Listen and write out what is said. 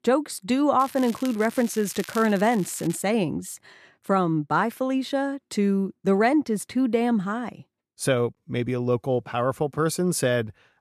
Jokes do often include references to current events and sayings, from by Felicia to the rent is too damn high. So maybe a local powerful person said,